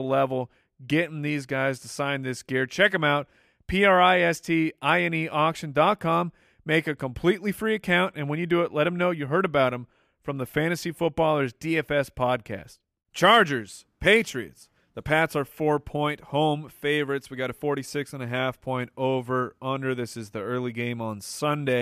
level, getting these guys to sign this gear. Check them out, pristineauction.com. Make a completely free account, and when you do it, let them know you heard about them from the Fantasy Footballers DFS podcast chargers patriots the pats are four point home favorites we got a forty-six and a half point over under this is the early game on